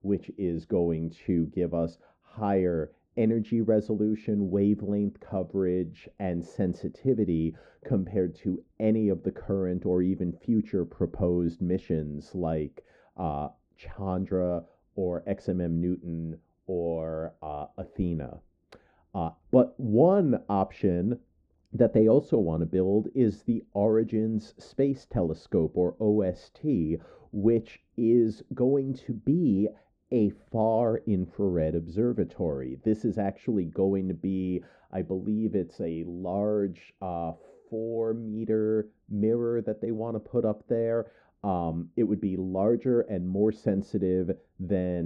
which is going to give us higher. Energy resolution, wavelength coverage, and sensitivity compared to any of the current or even future proposed missions like uh, Chandra or XMM Newton or uh, Athena. Uh, but one option that they also want to build is the Origins Space Telescope or OST, which is going to be a far infrared observatory this is actually going to be i believe it's a large uh, four meter mirror that they want to put up there um, it would be larger and more sensitive than